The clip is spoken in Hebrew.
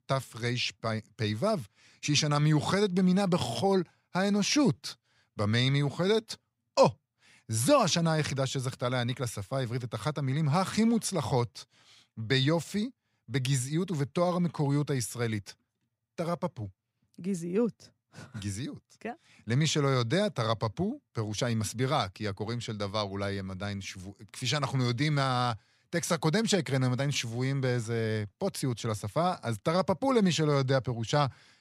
תרפ"ו, פי... שהיא שנה מיוחדת במינה בכל האנושות. במה היא מיוחדת? או. זו השנה היחידה שזכתה להעניק לשפה העברית את אחת המילים הכי מוצלחות ביופי, בגזעיות ובתואר המקוריות הישראלית. תרפפו. גזעיות. גזעיות. כן. למי שלא יודע, תרפפו, פירושה היא מסבירה, כי הקוראים של דבר אולי הם עדיין שבויים, כפי שאנחנו יודעים מהטקסט הקודם שהקראנו, הם עדיין שבויים באיזה פוציות של השפה, אז תרפפו, למי שלא יודע, פירושה